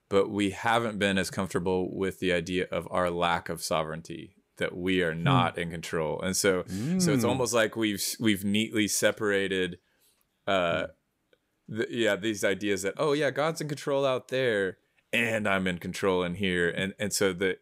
but we haven't been as comfortable with the idea of our lack of sovereignty, that we are not mm. in control. And so mm. so it's almost like we've we've neatly separated uh, the, yeah these ideas that oh yeah, God's in control out there. And I'm in control in here, and, and so that